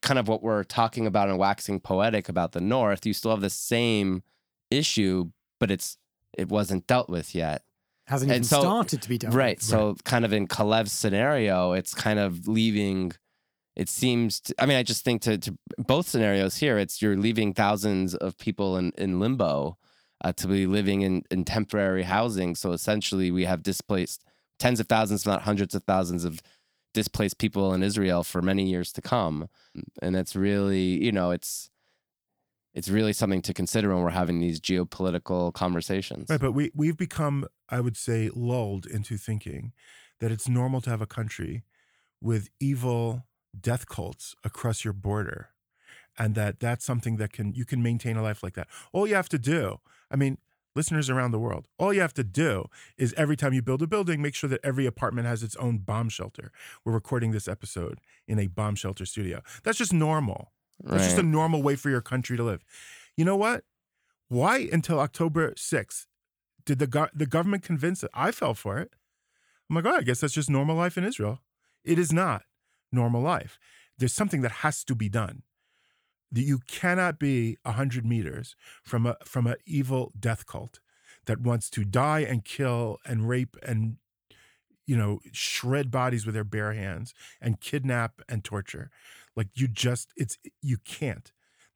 kind of what we're talking about and waxing poetic about the north, you still have the same issue, but it's it wasn't dealt with yet. Hasn't and even so, started to be dealt right, with. So right. So kind of in Kalev's scenario, it's kind of leaving it seems to, I mean, I just think to, to both scenarios here, it's you're leaving thousands of people in in limbo. Uh, to be living in, in temporary housing so essentially we have displaced tens of thousands if not hundreds of thousands of displaced people in israel for many years to come and it's really you know it's it's really something to consider when we're having these geopolitical conversations right but we, we've become i would say lulled into thinking that it's normal to have a country with evil death cults across your border and that that's something that can you can maintain a life like that all you have to do i mean listeners around the world all you have to do is every time you build a building make sure that every apartment has its own bomb shelter we're recording this episode in a bomb shelter studio that's just normal right. that's just a normal way for your country to live you know what why until october 6th did the, go- the government convince that i fell for it I'm my like, god oh, i guess that's just normal life in israel it is not normal life there's something that has to be done you cannot be hundred meters from a from an evil death cult that wants to die and kill and rape and you know shred bodies with their bare hands and kidnap and torture, like you just it's you can't.